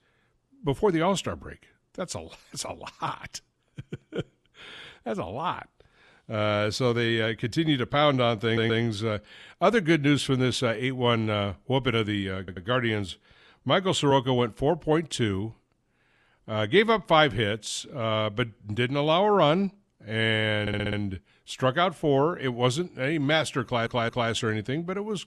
before the All Star break. That's a, that's a lot. that's a lot. Uh, so they uh, continue to pound on things. Uh, other good news from this 8 uh, 1 uh, whooping of the uh, Guardians Michael Soroka went 4.2, uh, gave up five hits, uh, but didn't allow a run and struck out four. It wasn't a master class or anything, but it was